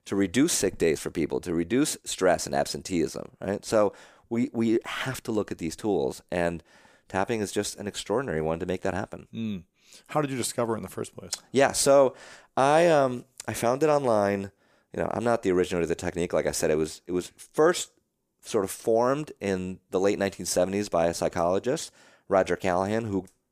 to reduce sick days for people, to reduce stress and absenteeism. Right. So we we have to look at these tools and. Tapping is just an extraordinary one to make that happen. Mm. How did you discover it in the first place? yeah, so I, um, I found it online you know I'm not the originator of the technique like I said it was it was first sort of formed in the late 1970s by a psychologist, Roger Callahan, who